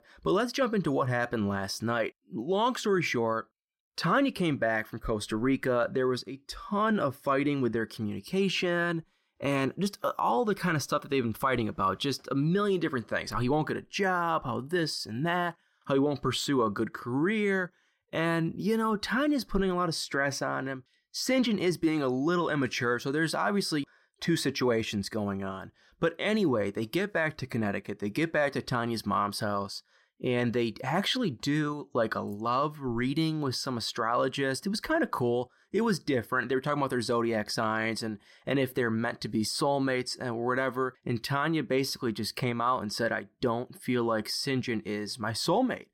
but let's jump into what happened last night long story short tanya came back from costa rica there was a ton of fighting with their communication and just all the kind of stuff that they've been fighting about just a million different things how he won't get a job how this and that how he won't pursue a good career and you know tanya's putting a lot of stress on him sinjin is being a little immature so there's obviously two situations going on but anyway they get back to connecticut they get back to tanya's mom's house. And they actually do like a love reading with some astrologist. It was kind of cool. It was different. They were talking about their zodiac signs and and if they're meant to be soulmates and whatever. And Tanya basically just came out and said, "I don't feel like Sinjin is my soulmate.